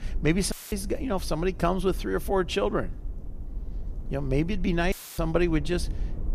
maybe somebody you know, if somebody comes with 3 or 4 children. You know, maybe it'd be nice somebody would just